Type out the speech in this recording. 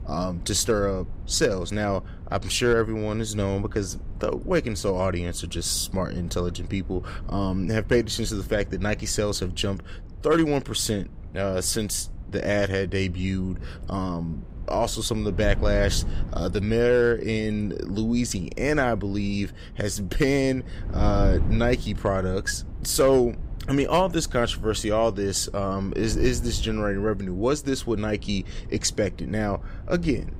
um to stir up sales now i'm sure everyone is known because the waking soul audience are just smart intelligent people um have paid attention to the fact that nike sales have jumped 31% uh, since the ad had debuted um also some of the backlash uh, the mayor in louisiana i believe has been uh nike products so I mean, all this controversy, all this—is—is um, is this generating revenue? Was this what Nike expected? Now, again,